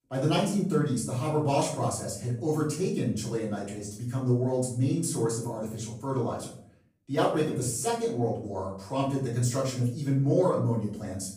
By the 1930s, the Haber Bosch process had overtaken Chilean nitrates to become the world's main source of artificial fertilizer. The outbreak of the Second World War prompted the construction of even more ammonia plants